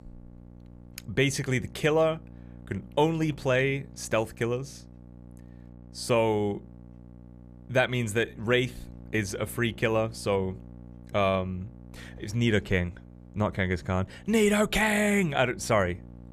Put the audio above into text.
basically the killer can only play stealth killers, so that means that Wraith is a free killer. So, um, it's Nidoking, King, not Kangaskhan. Nido King, I don't sorry,